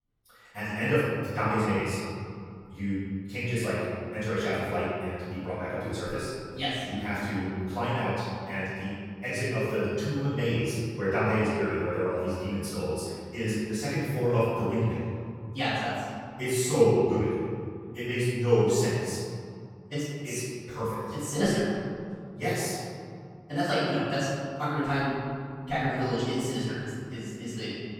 At the end of the- Dante's maze, you can't just like enter a shaft of light and be brought back up to the surface. Yes, you have to climb out, and the exit of the tomb maze, where Dampé is buried, where there are all these demon skulls, is the second floor of the windmill. Yeah, it's nuts. It's so good. It makes no sense. It's it's s- perfect. It's sinister. Yes, and that's like you know that's, occurring time. Kakariko Village is sinister, is the is